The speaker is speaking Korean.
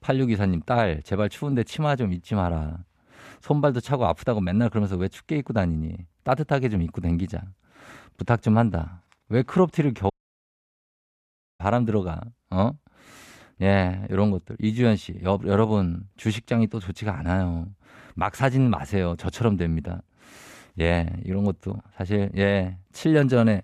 862사님, 딸. 제발 추운데 치마 좀 입지 마라. 손발도 차고 아프다고 맨날 그러면서 왜 춥게 입고 다니니. 따뜻하게 좀 입고 댕기자 부탁 좀 한다. 왜 크롭티를 겨울에 바람 들어가, 어? 예, 이런 것들. 이주연 씨, 여, 여러분 주식장이 또 좋지가 않아요. 막 사진 마세요. 저처럼 됩니다. 예, 이런 것도 사실 예, 7년 전에,